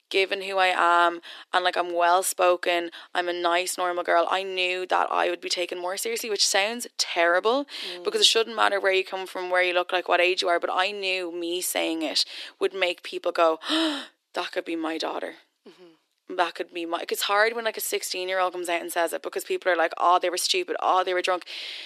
given who i am and like i'm well spoken i'm a nice normal girl i knew that i would be taken more seriously which sounds terrible mm. because it shouldn't matter where you come from where you look like what age you are but i knew me saying it would make people go oh, that could be my daughter mm-hmm that could be my like it's hard when like a 16 year old comes out and says it because people are like oh they were stupid oh they were drunk